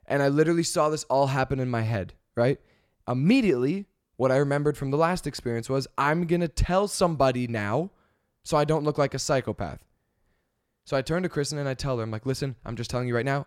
and I literally saw this all happen in my head, right? Immediately, what I remembered from the last experience was, I'm gonna tell somebody now so I don't look like a psychopath. So I turn to Kristen and I tell her, I'm like, listen, I'm just telling you right now.